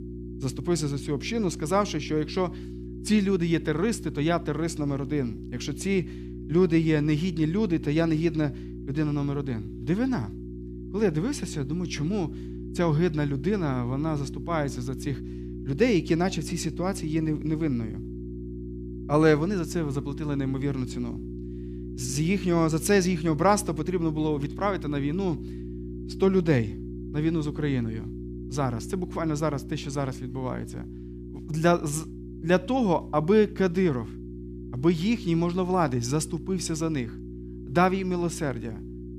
Заступився за цю общину, сказавши, що якщо ці люди є терористи, то я терорист номер один. Якщо ці. Люди є негідні люди, та я негідна людина номер один. Дивина. Коли я дивився, я думаю, чому ця огидна людина вона заступається за цих людей, які, наче в цій ситуації є невинною? Але вони за це заплатили неймовірну ціну. За це з їхнього братства потрібно було відправити на війну 100 людей на війну з Україною. Зараз. Це буквально зараз те, що зараз відбувається. Для того, аби Кадиров. Аби їхній можнавладець заступився за них, дав їм милосердя.